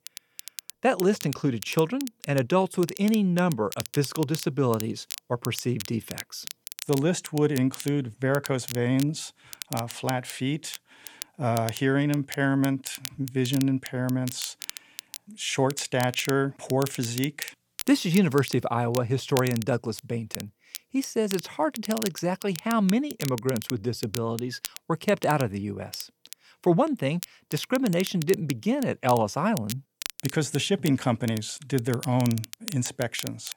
That list included children and adults with any number of physical disabilities or perceived defects. The list would include varicose veins, uh, flat feet, uh, hearing impairment, vision impairments, short stature, poor physique. This is University of Iowa historian Douglas Bainton. He says it's hard to tell exactly how many immigrants with disabilities were kept out of the U.S. For one thing, discrimination didn't begin at Ellis Island. Because the shipping companies did their own inspections.